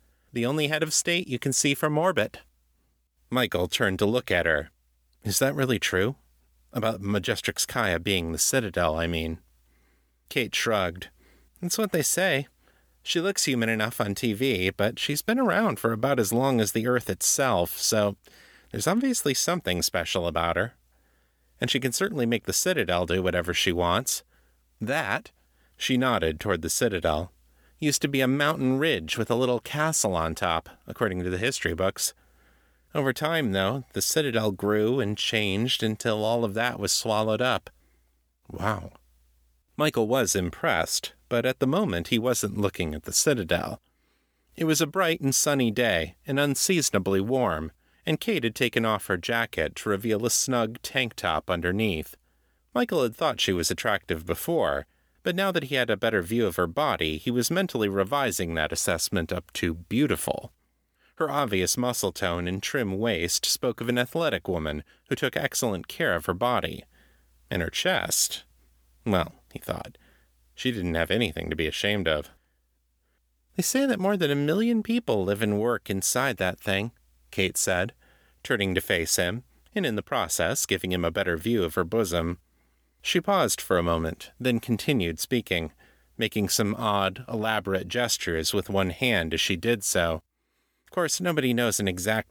The only head of state you can see from orbit. Michael turned to look at her. Is that really true about Majestrix Kaya being the citadel, I mean? Kate shrugged. That's what they say. She looks human enough on TV, but she's been around for about as long as the earth itself, so there's obviously something special about her. And she can certainly make the citadel do whatever she wants. That, she nodded toward the citadel, used to be a mountain ridge with a little castle on top, according to the history books. Over time, though, the citadel grew and changed until all of that was swallowed up. Wow! Michael was impressed, but at the moment he wasn't looking at the citadel. It was a bright and sunny day, and unseasonably warm. And Kate had taken off her jacket to reveal a snug tank top underneath. Michael had thought she was attractive before, but now that he had a better view of her body, he was mentally revising that assessment up to beautiful. Her obvious muscle tone and trim waist spoke of an athletic woman who took excellent care of her body. And her chest well, he thought, she didn't have anything to be ashamed of. They say that more than a million people live and work inside that thing, Kate said turning to face him and in the process giving him a better view of her bosom she paused for a moment then continued speaking making some odd elaborate gestures with one hand as she did so. of course nobody knows an